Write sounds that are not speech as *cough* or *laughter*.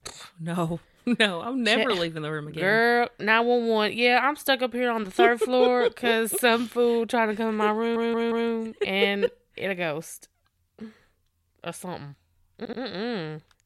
no. No, I'm never Check. leaving the room again. Girl, 911. Yeah, I'm stuck up here on the third floor because *laughs* some fool tried to come in my room. And it a ghost. Or something. Mm-mm.